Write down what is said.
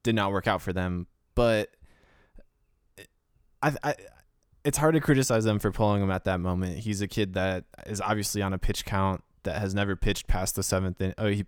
did not work out for them. But I, it's hard to criticize them for pulling him at that moment. He's a kid that is obviously on a pitch count that has never pitched past the seventh inning. Oh,